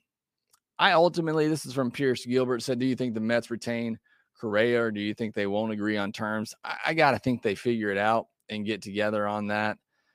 I ultimately, this is from Pierce Gilbert, said, "Do you think the Mets retain Correa, or do you think they won't agree on terms?" I, I gotta think they figure it out and get together on that.